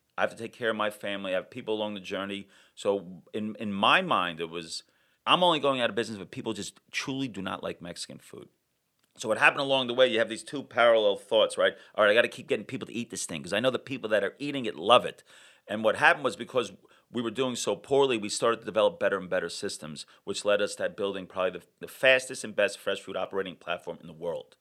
I have to take care of my family. I have people along the journey. So, in, in my mind, it was I'm only going out of business, but people just truly do not like Mexican food. So, what happened along the way, you have these two parallel thoughts, right? All right, I got to keep getting people to eat this thing because I know the people that are eating it love it. And what happened was because we were doing so poorly, we started to develop better and better systems, which led us to building probably the, the fastest and best fresh food operating platform in the world.